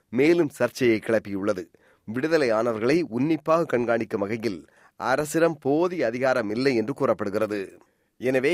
மேலும் சர்ச்சையை கிளப்பியுள்ளது விடுதலை ஆனவர்களை உன்னிப்பாக கண்காணிக்கும் வகையில் அரசிடம் போதிய அதிகாரம் இல்லை என்று கூறப்படுகிறது